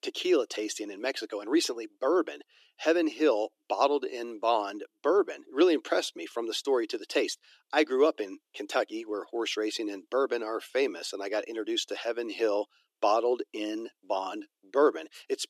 tequila tasting in Mexico and recently bourbon, Heaven Hill Bottled in Bond bourbon it really impressed me from the story to the taste. I grew up in Kentucky where horse racing and bourbon are famous and I got introduced to Heaven Hill Bottled in Bond bourbon. It's